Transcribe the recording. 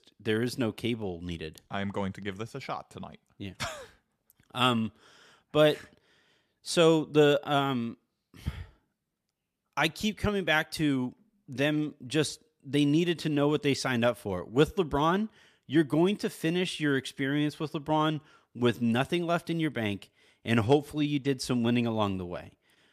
there is no cable needed. I am going to give this a shot tonight. Yeah. um, but so the um, I keep coming back to them just they needed to know what they signed up for. With LeBron, you're going to finish your experience with LeBron with nothing left in your bank and hopefully you did some winning along the way.